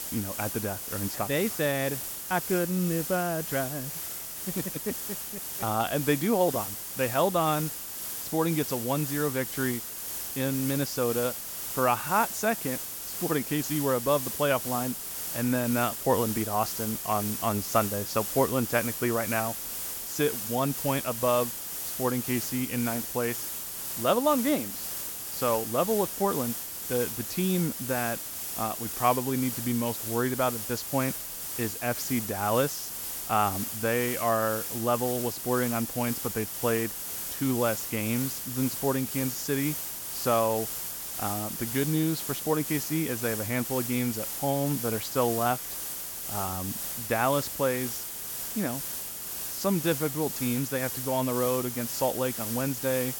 you know at the death or in stop. And they said I couldn't if I tried. uh, and they do hold on. They held on. Sporting gets a 1 0 victory in Minnesota for a hot second. Sporting KC were above the playoff line. And then uh, Portland beat Austin on on Sunday. So, Portland technically, right now, sit one point above Sporting KC in ninth place, level on games. So, level with Portland. The, the team that uh, we probably need to be most worried about at this point is FC Dallas um they are level with sporting on points but they've played two less games than sporting kansas city so uh, the good news for sporting kc is they have a handful of games at home that are still left um dallas plays you know some difficult teams they have to go on the road against salt lake on wednesday